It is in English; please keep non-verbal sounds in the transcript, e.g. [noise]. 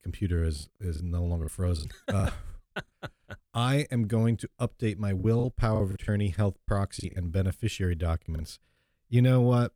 is is no longer frozen. Uh, [laughs] I am going to update my will, power of attorney, health proxy, and beneficiary documents. You know what?